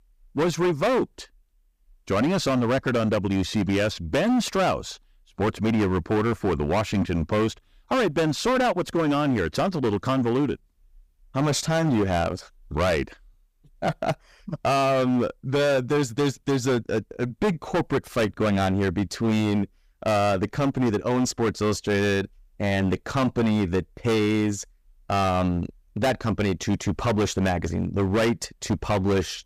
was revoked. Joining us on the record on WCBS, Ben Strauss, sports media reporter for the Washington Post. All right, Ben, sort out what's going on here. It sounds a little convoluted. How much time do you have? Right. um the there's there's there's a, a, a big corporate fight going on here between uh, the company that owns Sports Illustrated and the company that pays um, that company to to publish the magazine, the right to publish